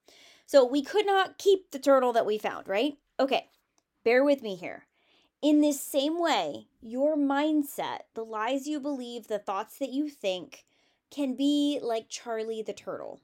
So we could not keep the turtle that we found, right? Okay, bear with me here. In this same way, your mindset, the lies you believe, the thoughts that you think, can be like Charlie the turtle.